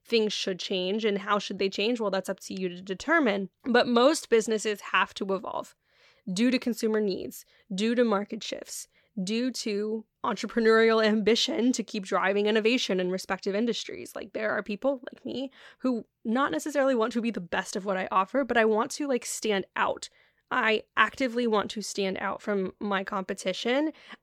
things should change. And how should they change? Well, that's up to you to determine. But most businesses have to evolve due to consumer needs, due to market shifts due to entrepreneurial ambition to keep driving innovation in respective industries like there are people like me who not necessarily want to be the best of what i offer but i want to like stand out i actively want to stand out from my competition